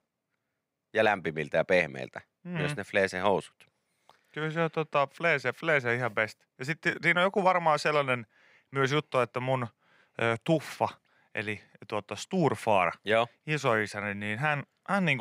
ja lämpimiltä ja pehmeiltä, jos mm. ne Fleese-housut. Kyllä se on tota Fleese, Fleese ihan best. Ja sitten siinä on joku varmaan sellainen myös juttu, että mun ä, Tuffa eli iso tuota, isoisäni, niin hän on hän